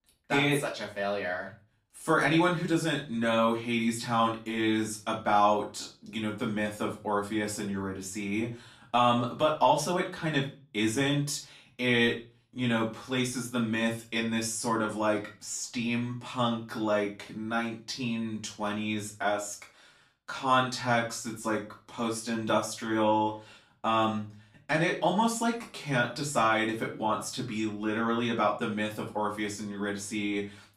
That's it, such a failure. For anyone who doesn't know, Hades Town is about you know the myth of Orpheus and Eurydice, um, but also it kind of isn't. It you know places the myth in this sort of like steampunk like nineteen twenties esque context. It's like post industrial, um, and it almost like can't decide if it wants to be literally about the myth of Orpheus and Eurydice